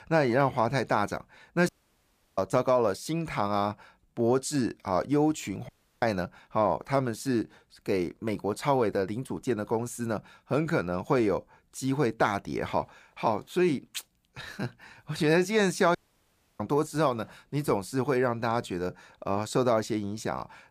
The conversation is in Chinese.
那也让华泰大涨。那，糟糕了，新唐啊、博智啊、优群华泰呢，好，他们是给美国超伟的零组件的公司呢，很可能会有机会大跌哈，好，所以。我觉得今天消涨多之后呢，你总是会让大家觉得呃受到一些影响啊、哦